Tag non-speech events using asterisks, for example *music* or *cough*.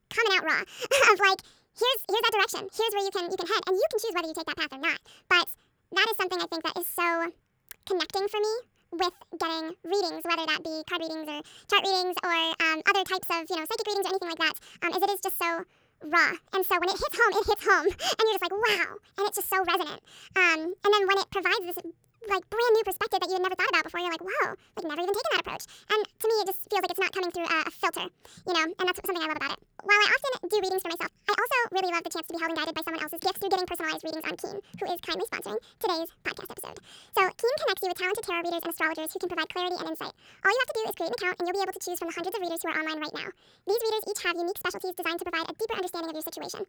coming out raw, *laughs* of like here's here's that direction here's where you can you can head and you can choose whether you take that path or not but that is something i think that is so connecting for me with getting readings whether that be card readings or chart readings or um, other types of you know psychic readings or anything like that um, is it is just so raw and so when it hits home, it hits home, and you're just like, wow. And it's just so resonant. Um, and then when it provides this like brand new perspective that you had never thought about before, you're like, whoa, like never even taken that approach. And to me, it just feels like it's not coming through a, a filter, you know? And that's something I love about it. While I often do readings for myself, I also really love the chance to be held and guided by someone else's gifts through getting personalized readings on Keen, who is kindly sponsoring today's podcast episode. So, Keen connects you with talented tarot readers and astrologers who can provide clarity and insight. All you have to do is create an account, and you'll be able to choose from the hundreds of readers who are online right now. These readers each have unique specialties designed to provide a deeper understanding of your situation.